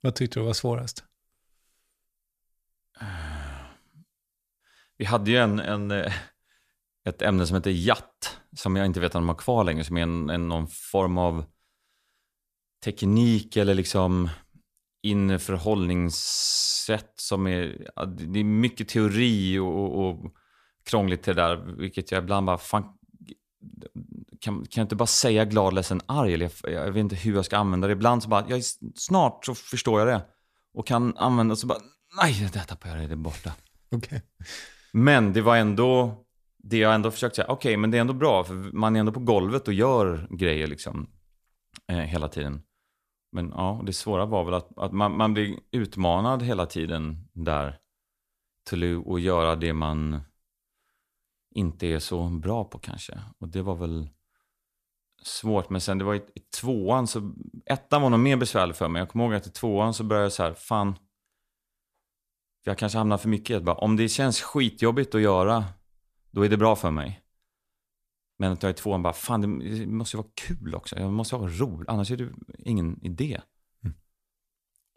Vad tyckte du var svårast? Vi hade ju en, en, ett ämne som hette jatt, som jag inte vet om de har kvar längre, som är en, en, någon form av teknik eller liksom som är... Det är mycket teori och, och krångligt till det där, vilket jag ibland bara... Fan, kan, kan jag inte bara säga glad, ledsen, arg? Eller jag, jag vet inte hur jag ska använda det. Ibland så bara, jag, snart så förstår jag det. Och kan använda så bara, nej, det tappade jag, det är borta. Okay. Men det var ändå, det jag ändå försökte säga, okej, okay, men det är ändå bra. För man är ändå på golvet och gör grejer liksom. Eh, hela tiden. Men ja, det svåra var väl att, att man, man blir utmanad hela tiden där. Till att göra det man inte är så bra på kanske. Och det var väl... Svårt, men sen, det var i, i tvåan så, ettan var nog mer besvärlig för mig. Jag kommer ihåg att i tvåan så började jag så här, fan, jag kanske hamnar för mycket. Jag bara, om det känns skitjobbigt att göra, då är det bra för mig. Men att jag i tvåan bara, fan, det måste ju vara kul också. Jag måste ha roligt, annars är det ingen idé.